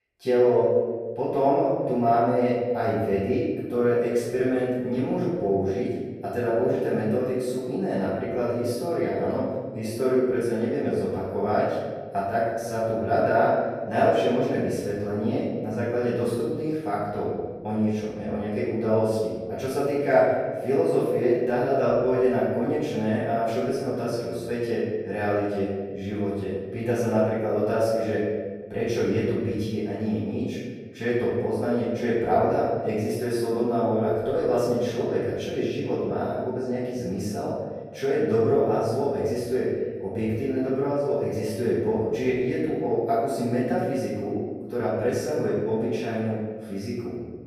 telo. Potom tu máme aj vedy, ktoré experiment nemôžu použiť, a teda použité metódy sú iné, napríklad história. Áno, históriu predsa nevieme zopakovať, a tak sa tu hľadá najlepšie možné vysvetlenie na základe dostupných faktov o niečom, hej, o nejakej udalosti. A čo sa týka filozofie, tá hľada odpovede na konečné a všeobecné otázky o svete, realite, živote. Pýta sa napríklad otázky, že prečo je tu bytie a nie nič? Čo je to poznanie? Čo je pravda? Existuje slobodná voľa? Kto je vlastne človek a čo je život? Má vôbec nejaký zmysel? čo je dobro a zlo. Existuje objektívne dobro a zlo, existuje Boh. Čiže ide tu o akúsi metafyziku, ktorá presahuje obyčajnú fyziku.